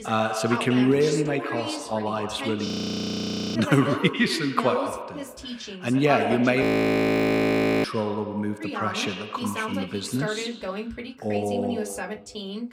Mm. Uh, so we can really make our, our lives really for no reason quite often. And yeah, you may control or remove the pressure that comes from the business or